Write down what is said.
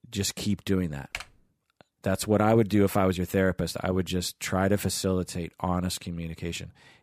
just keep doing that. That's what I would do if I was your therapist. I would just try to facilitate honest communication.